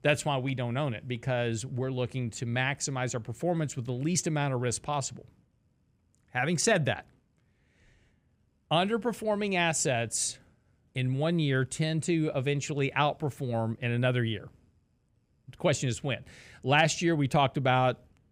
that's why we don't own it because we're looking to maximize our performance with the least amount of risk possible. Having said that, underperforming assets in one year tend to eventually outperform in another year. The question is when. Last year we talked about